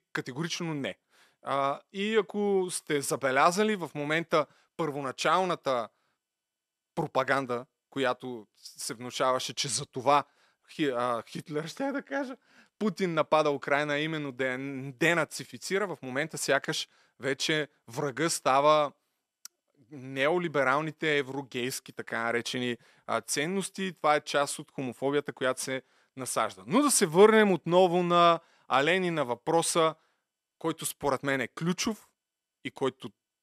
Категорично не. А, и ако сте забелязали в момента първоначалната пропаганда, която се внушаваше, че за това Хи, а, Хитлер ще е да кажа. Путин напада Украина именно да ден, я денацифицира. В момента сякаш вече врага става неолибералните еврогейски, така наречени ценности. Това е част от хомофобията, която се насажда. Но да се върнем отново на Аленина на въпроса, който според мен е ключов и който